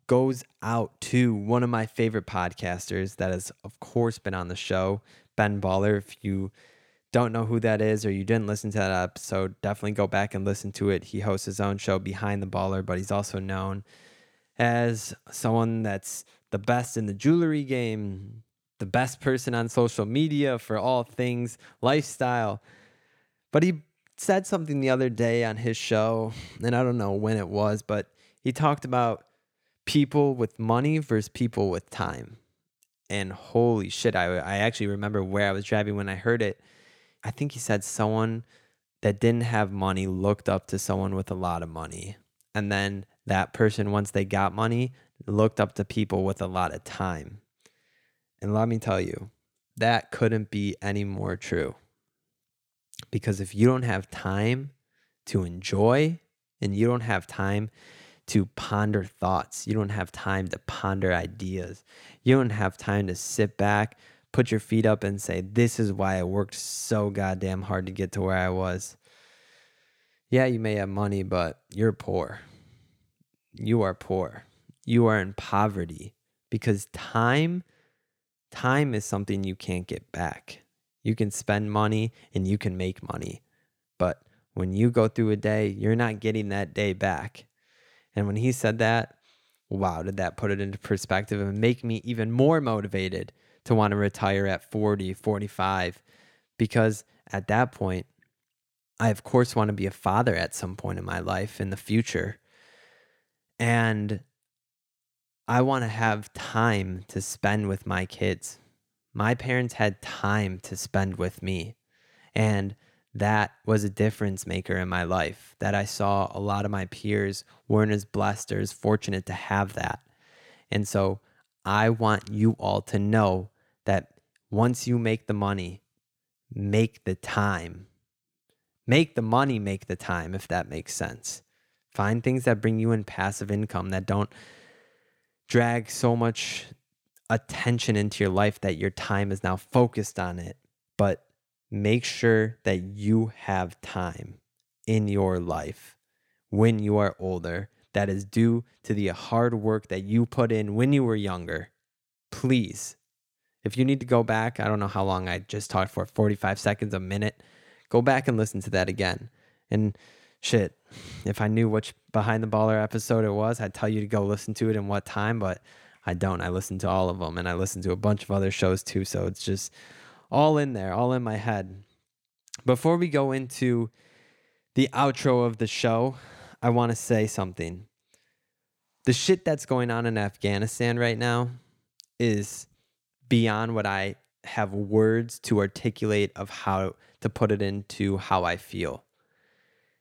goes out to one of my favorite podcasters that has of course been on the show Ben baller if you don't know who that is or you didn't listen to that episode definitely go back and listen to it he hosts his own show behind the baller but he's also known as someone that's the best in the jewelry game the best person on social media for all things lifestyle but he Said something the other day on his show, and I don't know when it was, but he talked about people with money versus people with time. And holy shit, I, I actually remember where I was driving when I heard it. I think he said someone that didn't have money looked up to someone with a lot of money. And then that person, once they got money, looked up to people with a lot of time. And let me tell you, that couldn't be any more true because if you don't have time to enjoy and you don't have time to ponder thoughts you don't have time to ponder ideas you don't have time to sit back put your feet up and say this is why i worked so goddamn hard to get to where i was yeah you may have money but you're poor you are poor you are in poverty because time time is something you can't get back you can spend money and you can make money. But when you go through a day, you're not getting that day back. And when he said that, wow, did that put it into perspective and make me even more motivated to want to retire at 40, 45, because at that point, I, of course, want to be a father at some point in my life in the future. And I want to have time to spend with my kids. My parents had time to spend with me. And that was a difference maker in my life that I saw a lot of my peers weren't as blessed or as fortunate to have that. And so I want you all to know that once you make the money, make the time. Make the money, make the time, if that makes sense. Find things that bring you in passive income that don't drag so much attention into your life that your time is now focused on it but make sure that you have time in your life when you are older that is due to the hard work that you put in when you were younger please if you need to go back i don't know how long i just talked for 45 seconds a minute go back and listen to that again and shit if i knew which behind the baller episode it was i'd tell you to go listen to it in what time but I don't. I listen to all of them and I listen to a bunch of other shows too. So it's just all in there, all in my head. Before we go into the outro of the show, I want to say something. The shit that's going on in Afghanistan right now is beyond what I have words to articulate of how to put it into how I feel.